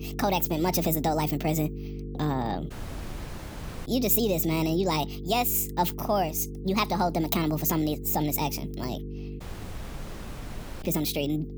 kodak spent much of his adult life in prison um you you just see this man and you like yes of course you have to hold them accountable for some of these some of this action like rapists on the street, and